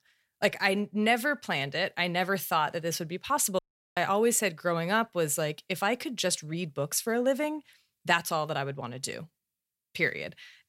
Like I never planned it. I never thought that this would be possible. I always said growing up was like, if I could just read books for a living, that's all that I would want to do, period.